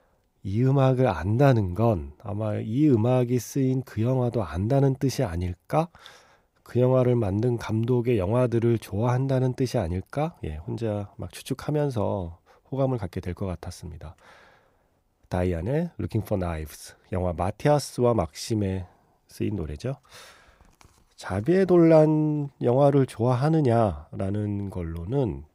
이 음악을 안다는 건 아마 이 음악이 쓰인 그 영화도 안다는 뜻이 아닐까? 그 영화를 만든 감독의 영화들을 좋아한다는 뜻이 아닐까? 예, 혼자 막 추측하면서 호감을 갖게 될것 같았습니다. 다이안의 Looking for n i v e s 영화 마티아스와 막심에 쓰인 노래죠. 자비의 돌란 영화를 좋아하느냐라는 걸로는